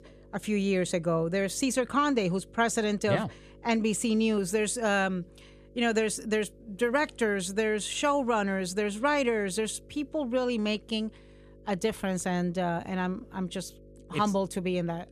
a few years ago. There's Caesar Conde, who's president of yeah. NBC News. There's um, you know, there's there's directors, there's showrunners, there's writers, there's people really making a difference. And uh, and I'm I'm just humbled it's, to be in that.